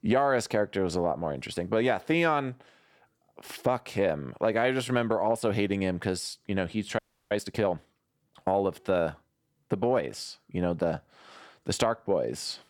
Yara's character was a lot more interesting. But yeah, Theon, fuck him. Like, I just remember also hating him because, you know, he tries to kill all of the. The boys, you know the the Stark boys,